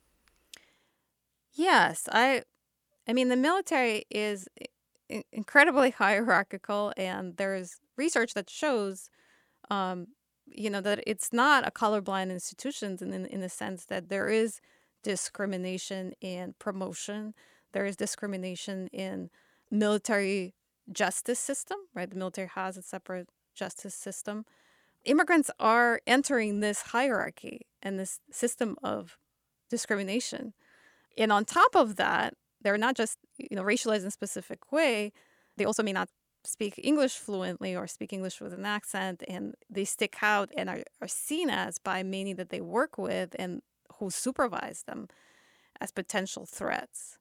yes i i mean the military is I- incredibly hierarchical and there's research that shows um, you know that it's not a colorblind institution in, in, in the sense that there is discrimination in promotion there is discrimination in military justice system right the military has a separate justice system Immigrants are entering this hierarchy and this system of discrimination. And on top of that, they're not just, you know, racialized in a specific way. They also may not speak English fluently or speak English with an accent, and they stick out and are, are seen as by many that they work with and who supervise them as potential threats.